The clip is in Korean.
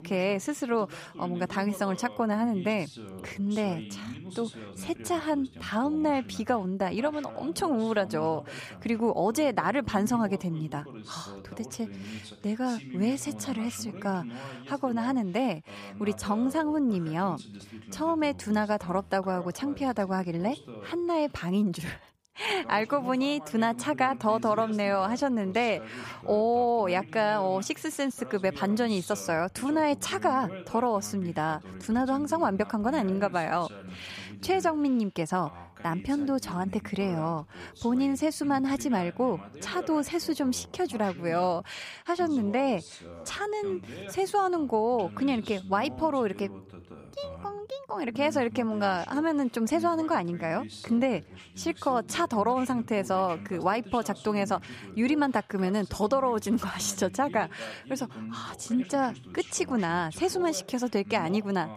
스스로 어, 뭔가 당위성을 찾고는 하는데, 근데, 참, 또, 세차한 다음날 비가 온다. 이러면 엄청 우울하죠. 그리고 어제 나를 반성하게 됩니다. 도대체 내가 왜 세차를 했을까? 하거나 하는데, 우리 정상훈 님이요. 처음에 두나가 더럽다고 하고 창피하다고 하길래, 한나의 방인 줄. 알고 보니 두나 차가 더 더럽네요 하셨는데 오 약간 어 식스 센스급의 반전이 있었어요. 두나의 차가 더러웠습니다. 두나도 항상 완벽한 건 아닌가 봐요. 최정민 님께서 남편도 저한테 그래요. 본인 세수만 하지 말고 차도 세수 좀 시켜 주라고요. 하셨는데 차는 세수하는 거 그냥 이렇게 와이퍼로 이렇게 낑꽁 낑꽁 이렇게 해서 이렇게 뭔가 하면은 좀 세수하는 거 아닌가요? 근데 실컷 차 더러운 상태에서 그 와이퍼 작동해서 유리만 닦으면 더 더러워지는 거 아시죠? 차가. 그래서, 아, 진짜 끝이구나. 세수만 시켜서 될게 아니구나.